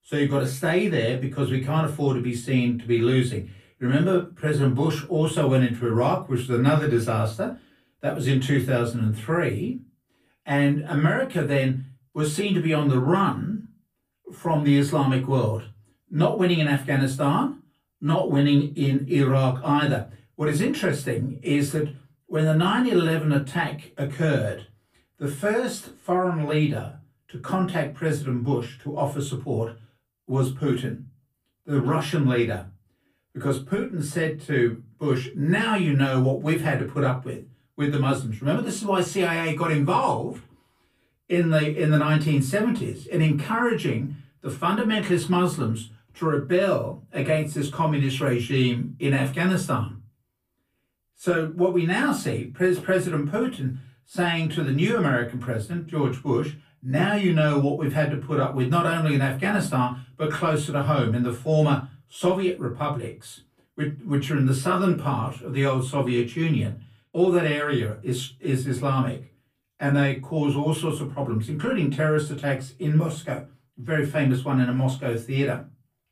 so you've got to stay there because we can't afford to be seen to be losing. Remember, President Bush also went into Iraq, which was another disaster, that was in two thousand and three, and America then was seen to be on the run from the Islamic world, not winning in Afghanistan, not winning in Iraq either. What is interesting is that when the 9/11 attack occurred, the first foreign leader to contact President Bush to offer support was Putin, the Russian leader. Because Putin said to Bush, "Now you know what we've had to put up with with the Muslims." Remember this is why CIA got involved in the in the 1970s in encouraging the fundamentalist Muslims to rebel against this communist regime in Afghanistan. So, what we now see is President Putin saying to the new American president, George Bush, now you know what we've had to put up with, not only in Afghanistan, but closer to home in the former Soviet republics, which are in the southern part of the old Soviet Union. All that area is, is Islamic, and they cause all sorts of problems, including terrorist attacks in Moscow, a very famous one in a Moscow theater.